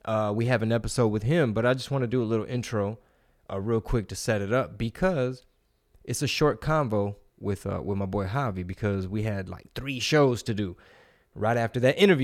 Uh, we have an episode with him, but I just want to do a little intro, uh, real quick to set it up because it's a short convo with uh, with my boy Javi because we had like three shows to do right after that